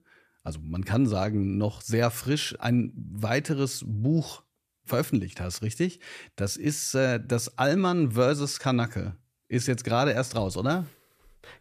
also man kann sagen, noch sehr frisch ein weiteres Buch veröffentlicht hast, richtig? Das ist äh, das Allmann versus Kanacke. Ist jetzt gerade erst raus, oder?